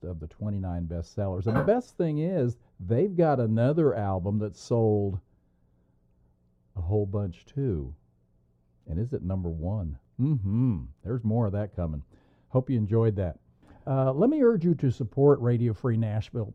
of the 29 best sellers. And the best thing is, they've got another album that sold a whole bunch too. And is it number one hmm there's more of that coming hope you enjoyed that uh, let me urge you to support radio free nashville